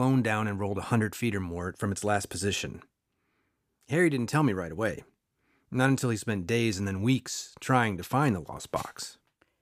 down and rolled a hundred feet or more from its last position harry didn't tell me right away not until he spent days and then weeks trying to find the lost box.